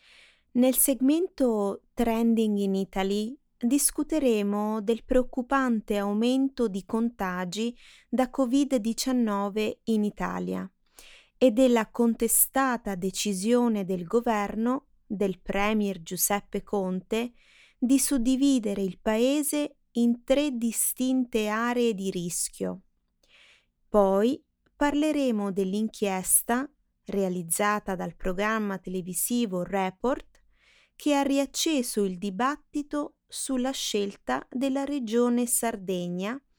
Nel segmento Trending in Italy discuteremo del preoccupante aumento di contagi da Covid-19 in Italia e della contestata decisione del governo del Premier Giuseppe Conte di suddividere il paese in tre distinte aree di rischio. Poi parleremo dell'inchiesta realizzata dal programma televisivo Report che ha riacceso il dibattito sulla scelta della regione Sardegna